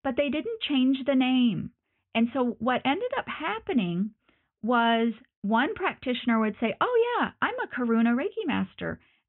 but they didn't change the name. And so, what ended up happening was one practitioner would say, Oh, yeah, I'm a Karuna Reiki master.